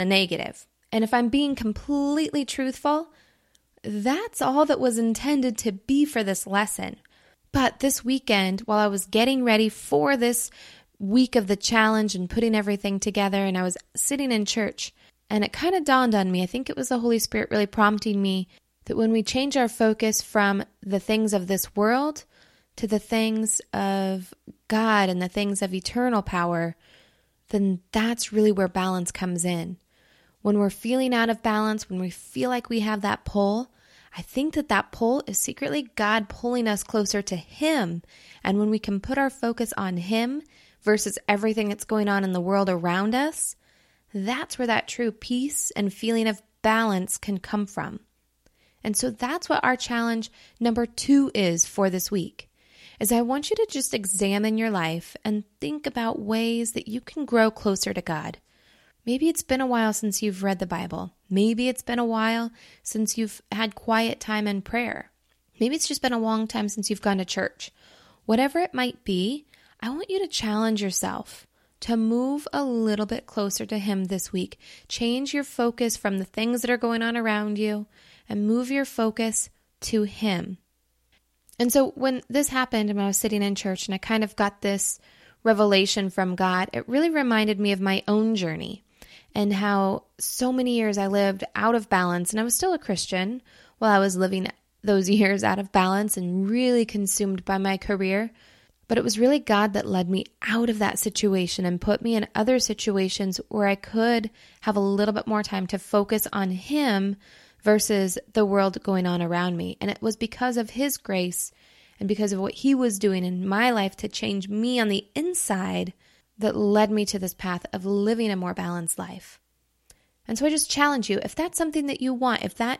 negative. And if I'm being completely truthful, that's all that was intended to be for this lesson. But this weekend, while I was getting ready for this week of the challenge and putting everything together, and I was sitting in church, and it kind of dawned on me I think it was the Holy Spirit really prompting me that when we change our focus from the things of this world to the things of God and the things of eternal power, then that's really where balance comes in. When we're feeling out of balance, when we feel like we have that pull, i think that that pull is secretly god pulling us closer to him and when we can put our focus on him versus everything that's going on in the world around us that's where that true peace and feeling of balance can come from and so that's what our challenge number two is for this week is i want you to just examine your life and think about ways that you can grow closer to god Maybe it's been a while since you've read the Bible. Maybe it's been a while since you've had quiet time and prayer. Maybe it's just been a long time since you've gone to church. Whatever it might be, I want you to challenge yourself to move a little bit closer to Him this week, change your focus from the things that are going on around you, and move your focus to Him. And so when this happened and I was sitting in church and I kind of got this revelation from God, it really reminded me of my own journey. And how so many years I lived out of balance. And I was still a Christian while I was living those years out of balance and really consumed by my career. But it was really God that led me out of that situation and put me in other situations where I could have a little bit more time to focus on Him versus the world going on around me. And it was because of His grace and because of what He was doing in my life to change me on the inside. That led me to this path of living a more balanced life. And so I just challenge you if that's something that you want, if that